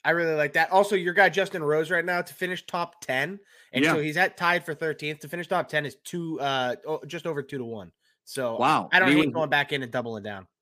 i really like that also your guy justin rose right now to finish top 10 and yeah. so he's at tied for 13th to finish top 10 is two uh just over two to one so wow. I don't I even mean, going back in and double it down.